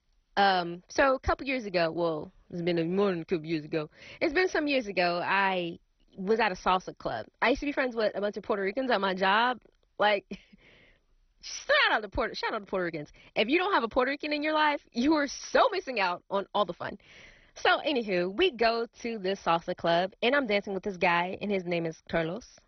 Um, so a couple years ago, well, it's been more than a couple years ago. It's been some years ago, I was at a salsa club. I used to be friends with a bunch of Puerto Ricans at my job. Like, shout, out to Port- shout out to Puerto Ricans. If you don't have a Puerto Rican in your life, you are so missing out on all the fun. So, anywho, we go to this salsa club, and I'm dancing with this guy, and his name is Carlos,